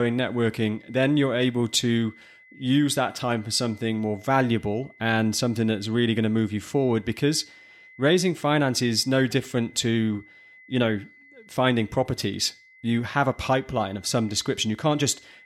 networking then you're able to Use that time for something more valuable and something that's really going to move you forward because raising finance is no different to you know finding properties. you have a pipeline of some description. you can't just